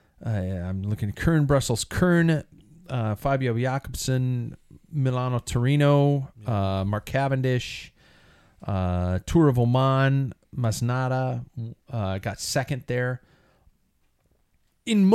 I, I'm looking at Kern, Brussels, Kern, uh, Fabio Jakobsen, Milano, Torino, uh, Mark Cavendish, uh, Tour of Oman, Masnada uh, got second there. In